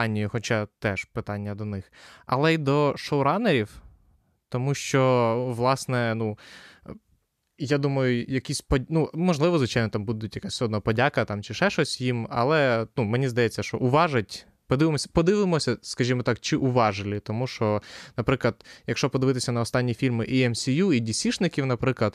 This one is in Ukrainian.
хоча теж питання до них, але й до шоуранерів. Тому що, власне, ну я думаю, якісь под... Ну, можливо, звичайно, там будуть якась одна подяка там чи ще щось їм, але ну, мені здається, що уважить. Подивимося, подивимося, скажімо так, чи уважили, Тому що, наприклад, якщо подивитися на останні фільми і MCU, і DC-шників, наприклад,